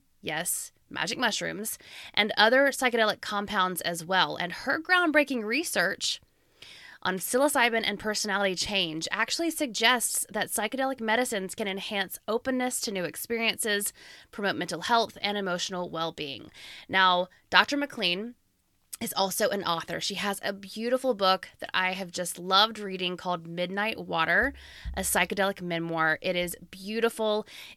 yes, magic mushrooms, and other psychedelic compounds as well. And her groundbreaking research. On psilocybin and personality change, actually suggests that psychedelic medicines can enhance openness to new experiences, promote mental health and emotional well being. Now, Dr. McLean is also an author. She has a beautiful book that I have just loved reading called Midnight Water, a psychedelic memoir. It is beautiful,